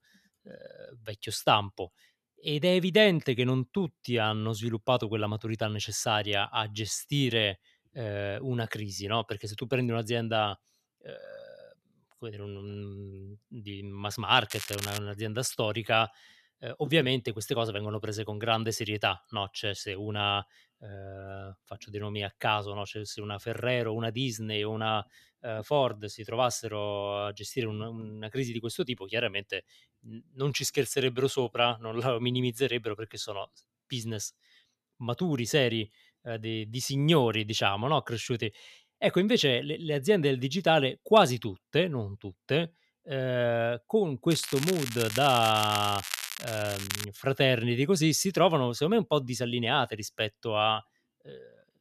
vecchio stampo. Ed è evidente che non tutti hanno sviluppato quella maturità necessaria a gestire eh, una crisi, no? perché se tu prendi un'azienda eh, dire, un, un, di mass market, una, un'azienda storica. Eh, ovviamente queste cose vengono prese con grande serietà, no? cioè, se una eh, faccio dei nomi a caso, no? cioè, se una Ferrero, una Disney o una eh, Ford si trovassero a gestire un, una crisi di questo tipo, chiaramente n- non ci scherzerebbero sopra, non la minimizzerebbero perché sono business maturi, seri, eh, di, di signori, diciamo, no? cresciuti ecco, invece le, le aziende del digitale quasi tutte, non tutte, eh, con questo mood da. Ehm, fraterniti così si trovano secondo me un po' disallineate rispetto a